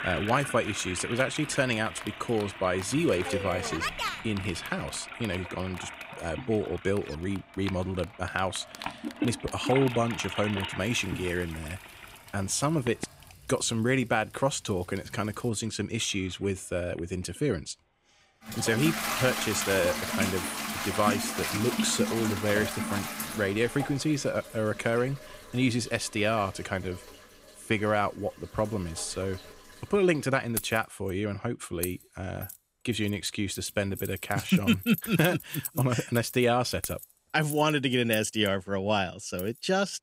Wi-Fi issues that was actually turning out to be caused by Z-wave devices in his house you know he's gone and just uh, bought or built or re- remodeled a, a house and he's put a whole bunch of home automation gear in there and some of it's got some really bad crosstalk and it's kind of causing some issues with uh, with interference and so he Purchased a, a kind of a device that looks at all the various different radio frequencies that are, are occurring and uses SDR to kind of figure out what the problem is so I'll put a link to that in the chat for you and hopefully uh, gives you an excuse to spend a bit of cash on on a, an SDR setup.: I've wanted to get an SDR for a while, so it